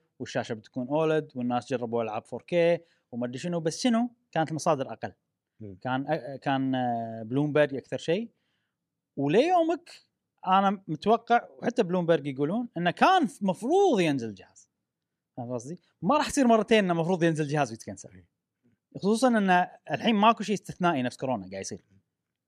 والشاشه بتكون اولد والناس جربوا العاب 4K وما ادري شنو بس شنو كانت المصادر اقل مم. كان أه كان بلومبرج اكثر شيء وليومك انا متوقع وحتى بلومبرج يقولون انه كان مفروض ينزل جهاز قصدي ما راح تصير مرتين انه مفروض ينزل جهاز ويتكنسل خصوصا ان الحين ماكو شيء استثنائي نفس كورونا قاعد يصير